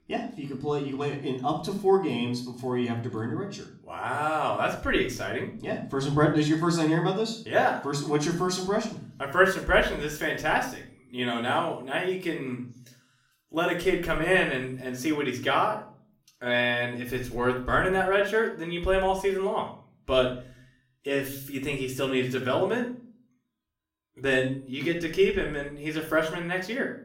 Yeah, you can play. You can play in up to four games before you have to burn your red shirt. Wow, that's pretty exciting. Yeah, first impression. Is your first time hearing about this? Yeah. First, what's your first impression? My first impression is it's fantastic. You know, now now you can let a kid come in and and see what he's got, and if it's worth burning that red shirt, then you play him all season long. But if you think he still needs development then you get to keep him and he's a freshman next year